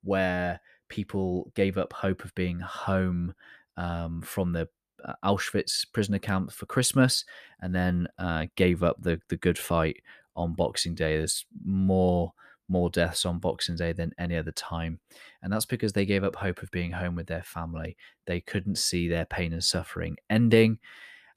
where people gave up hope of being home um, from the auschwitz prisoner camp for christmas and then uh, gave up the, the good fight. on boxing day, there's more, more deaths on boxing day than any other time. and that's because they gave up hope of being home with their family. they couldn't see their pain and suffering ending.